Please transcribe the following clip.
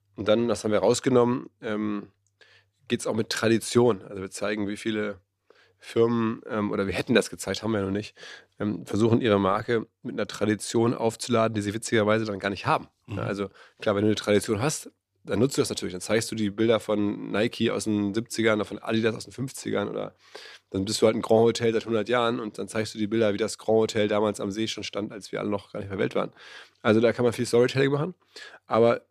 Und dann, das haben wir rausgenommen. Ähm, geht es auch mit Tradition? Also wir zeigen, wie viele. Firmen ähm, oder wir hätten das gezeigt, haben wir ja noch nicht ähm, versuchen ihre Marke mit einer Tradition aufzuladen, die sie witzigerweise dann gar nicht haben. Mhm. Also klar, wenn du eine Tradition hast, dann nutzt du das natürlich. Dann zeigst du die Bilder von Nike aus den 70ern oder von Adidas aus den 50ern oder dann bist du halt ein Grand Hotel seit 100 Jahren und dann zeigst du die Bilder, wie das Grand Hotel damals am See schon stand, als wir alle noch gar nicht mehr Welt waren. Also da kann man viel Storytelling machen. Aber